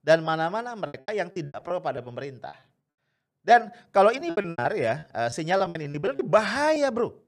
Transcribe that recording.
dan mana-mana mereka yang tidak pro pada pemerintah. Dan kalau ini benar, ya, uh, sinyalemen ini benar, bahaya, bro.